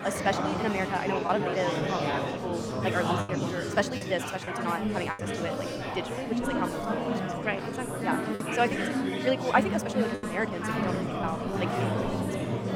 especially in America. I know a lot of Native um, people, like, are losing their culture, especially to this, especially to not having access to it, like, digitally, which is, mm-hmm. like, how most communication is for now. Right, exactly. Yeah, so I think it's, like, really cool i think especially like as americans like we don't really think about like canadian indigenous people